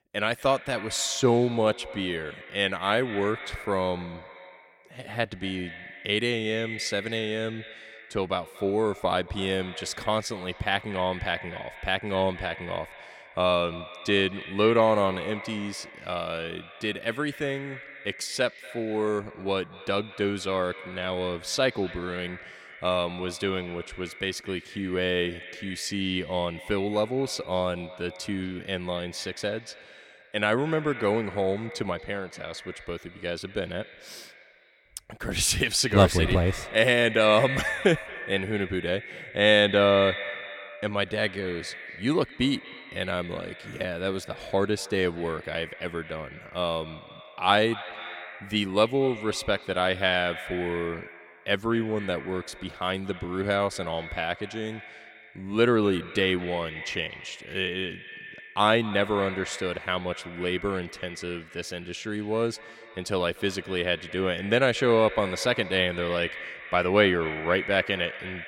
And I thought that was so much beer, and I worked from it had to be eight a.m., seven a.m. Till about four or five p.m., just constantly packing on, packing off, packing on, packing off. Um, did load on on the empties. Uh, did everything except for what Doug Dozark, now of Cycle Brewing, um, was doing, which was basically QA QC on fill levels on the two inline six heads. And I remember going home to my parents' house, which both of you guys have been at courtesy of cigar Lovely city place. and um and hunapu day and uh and my dad goes you look beat and i'm like yeah that was the hardest day of work i've ever done um i the level of respect that i have for everyone that works behind the brew house and on packaging literally day one changed it, I never understood how much labor intensive this industry was until I physically had to do it, and then I show up on the second day and they're like, "By the way, you're right back in it." And